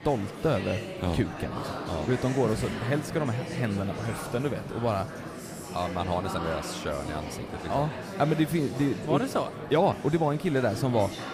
över ja. kuken liksom ja. vet, de går och så, helst de händerna på höften du vet och bara Ja man har nästan deras kön i ansiktet liksom Ja, ja men det finns Var det så? Ja, och det var en kille där som var